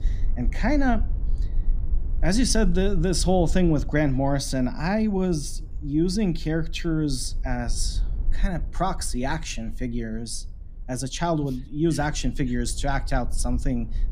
and kind of as you said the, this whole thing with grant morrison i was using characters as kind of proxy action figures. As a child would use action figures to act out something